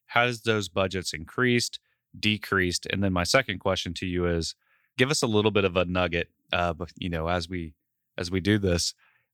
has those budgets increased decreased and then my second question to you is give us a little bit of a nugget uh but you know as we as we do this